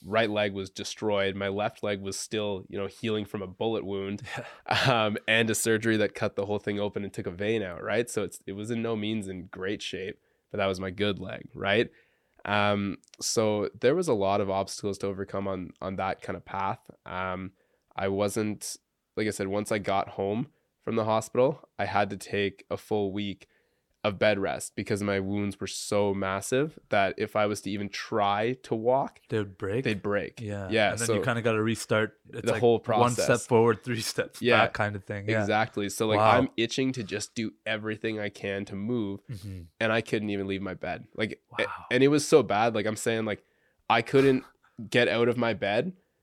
right leg was destroyed. My left leg was still, you know, healing from a bullet wound um, and a surgery that cut the whole thing open and took a vein out. Right. So it's, it was in no means in great shape, but that was my good leg, right? Um, so there was a lot of obstacles to overcome on on that kind of path. Um, I wasn't like I said, once I got home from the hospital, I had to take a full week of bed rest because my wounds were so massive that if I was to even try to walk, they'd break. They'd break. Yeah, yeah. And so then you kind of got to restart it's the like whole process. One step forward, three steps. Yeah, back, that kind of thing. Exactly. Yeah. So like wow. I'm itching to just do everything I can to move, mm-hmm. and I couldn't even leave my bed. Like, wow. it, and it was so bad. Like I'm saying, like I couldn't get out of my bed